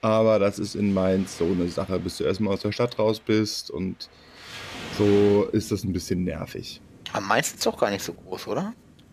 Aber das ist in Mainz so eine Sache, bis du erstmal aus der Stadt raus bist. Und so ist das ein bisschen nervig. Am Mainz ist doch gar nicht so groß, oder?